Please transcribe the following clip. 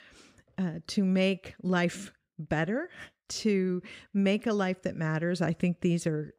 to make life better, to make a life that matters, I think these are,